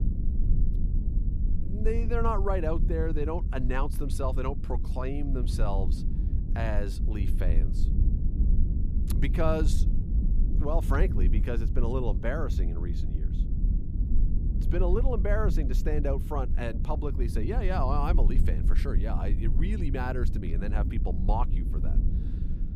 they, they're not right out there. They don't announce themselves. They don't proclaim themselves as Leaf fans because, well, frankly, because it's been a little embarrassing in recent years. It's been a little embarrassing to stand out front and publicly say, yeah, yeah, well, I'm a Leaf fan for sure. Yeah, I, it really matters to me, and then have people mock you for that.